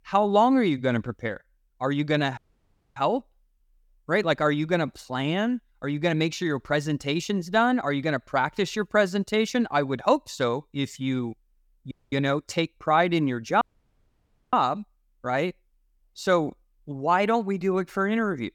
How long are you going to prepare? Are you going to help? Right? Like, are you going to plan? Are you going to make sure your presentation's done? Are you going to practice your presentation? I would hope so if you. You know, take pride in your job, right? So, why don't we do it for